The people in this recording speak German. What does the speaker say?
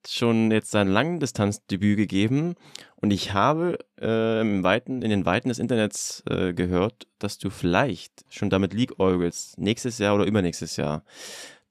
schon jetzt sein Langdistanzdebüt gegeben und ich habe äh, im Weiten, in den Weiten des Internets äh, gehört, dass du vielleicht schon damit league nächstes Jahr oder übernächstes Jahr